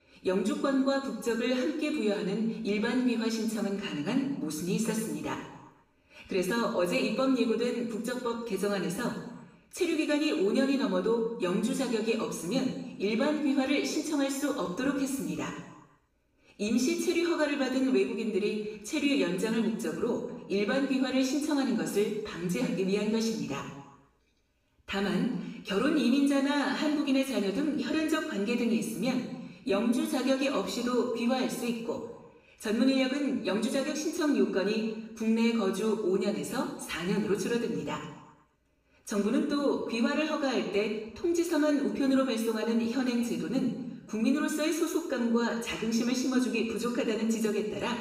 영주권과 국적을 함께 부여하는 일반 귀화 신청은 가능한 모순이 있었습니다. 그래서 어제 입법 예고된 국적법 개정안에서 체류기간이 5년이 넘어도 영주 자격이 없으면 일반 귀화를 신청할 수 없도록 했습니다. 임시 체류 허가를 받은 외국인들이 체류 연장을 목적으로 일반 귀화를 신청하는 것을 방지하기 위한 것입니다. 다만, 결혼 이민자나 한국인의 자녀 등 혈연적 관계 등이 있으면 영주 자격이 없이도 귀화할 수 있고, 전문 인력은 영주 자격 신청 요건이 국내 거주 5년에서 4년으로 줄어듭니다. 정부는 또 귀화를 허가할 때 통지서만 우편으로 발송하는 현행 제도는 국민으로서의 소속감과 자긍심을 심어주기 부족하다는 지적에 따라